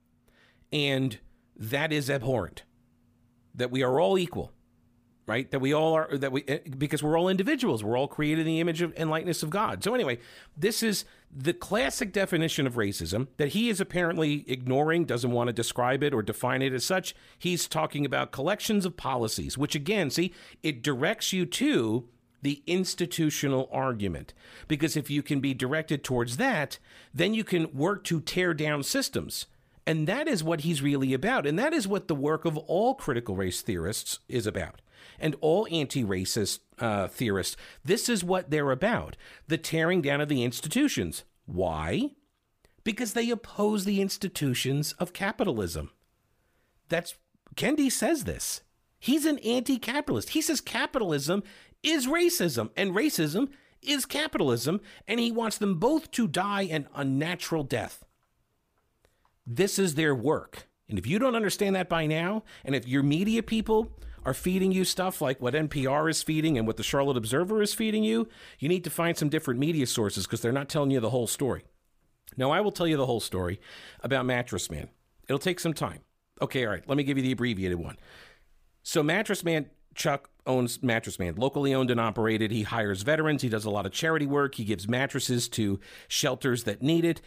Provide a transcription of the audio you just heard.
and that is abhorrent. That we are all equal. Right, that we all are, that we because we're all individuals, we're all created in the image of and likeness of God. So anyway, this is the classic definition of racism that he is apparently ignoring, doesn't want to describe it or define it as such. He's talking about collections of policies, which again, see, it directs you to the institutional argument because if you can be directed towards that, then you can work to tear down systems, and that is what he's really about, and that is what the work of all critical race theorists is about. And all anti racist uh, theorists, this is what they're about the tearing down of the institutions. Why? Because they oppose the institutions of capitalism. That's Kendi says this. He's an anti capitalist. He says capitalism is racism and racism is capitalism, and he wants them both to die an unnatural death. This is their work. And if you don't understand that by now, and if you're media people, are feeding you stuff like what npr is feeding and what the charlotte observer is feeding you you need to find some different media sources because they're not telling you the whole story now i will tell you the whole story about mattress man it'll take some time okay all right let me give you the abbreviated one so mattress man chuck owns mattress man locally owned and operated he hires veterans he does a lot of charity work he gives mattresses to shelters that need it